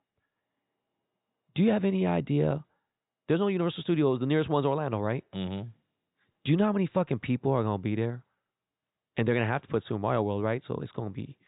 Do you have any idea? There's no Universal Studios. The nearest one's Orlando, right? Mm-hmm. Do you know how many fucking people are gonna be there? And they're gonna have to put Super Mario World, right? So it's gonna be